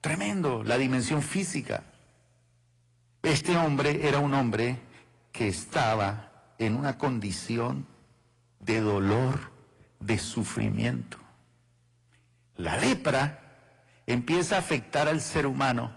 tremendo, la dimensión física. Este hombre era un hombre que estaba en una condición de dolor, de sufrimiento. La lepra empieza a afectar al ser humano